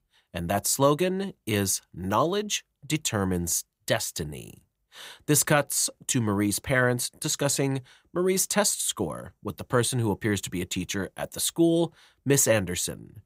And that slogan is Knowledge determines destiny. This cuts to Marie's parents discussing Marie's test score with the person who appears to be a teacher at the school, Miss Anderson.